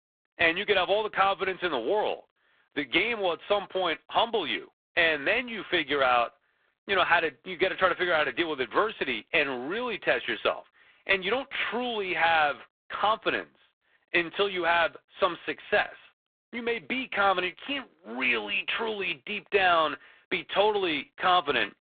and you can have all the confidence in the world the game will at some point humble you and then you figure out you know how to you gotta try to figure out how to deal with adversity and really test yourself and you don't truly have confidence until you have some success you may be confident. You can't really, truly, deep down, be totally confident